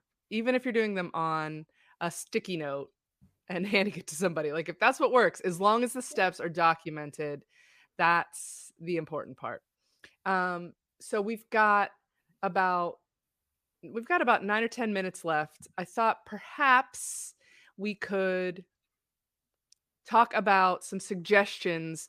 even if you're doing them on a sticky note and handing it to somebody like if that's what works as long as the steps are documented that's the important part um, so we've got about we've got about nine or ten minutes left i thought perhaps we could talk about some suggestions